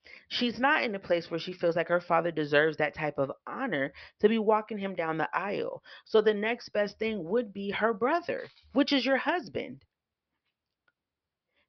she's not in a place where she feels like her father deserves that type of honor to be walking him down the aisle so the next best thing would be her brother which is your husband